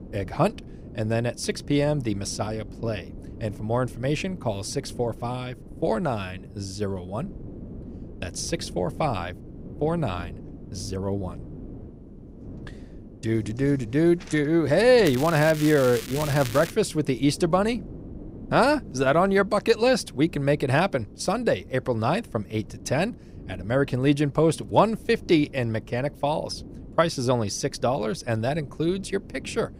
egg hunt and then at 6pm the messiah play and for more information call 645-4901 that's 645-4901 do, do do do do Hey, you wanna have your you wanna have breakfast with the Easter Bunny? Huh? Is that on your bucket list? We can make it happen. Sunday, April 9th, from eight to ten at American Legion Post, 150 in Mechanic Falls. Price is only six dollars, and that includes your picture